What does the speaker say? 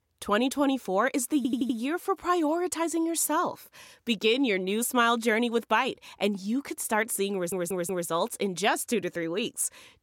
is the year for prioritizing yourself. Begin your new smile journey with Byte, and you could start seeing results in just two to three weeks.